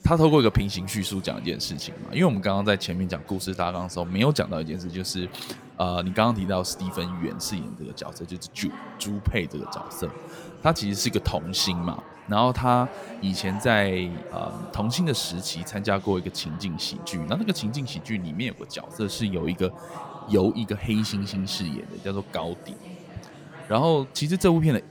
他透过一个平行叙述讲一件事情嘛。因为我们刚刚在前面讲故事大纲的时候，没有讲到一件事，就是呃，你刚刚提到史蒂芬·源饰演这个角色，就是朱朱佩这个角色，他其实是一个童星嘛。然后他以前在呃童星的时期，参加过一个情境喜剧。那那个情境喜剧里面有个角色是有一个由一个黑猩猩饰演的，叫做高迪。然后其实这部片的